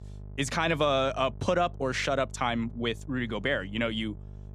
is kind of a, a put up or shut up time with Rudy Gobert. You know, you